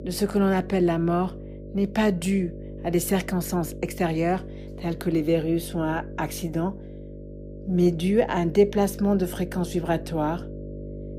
de ce que l'on appelle la mort n'est pas due à des circonstances extérieures telles que les virus ou un accident, mais due à un déplacement de fréquence vibratoire.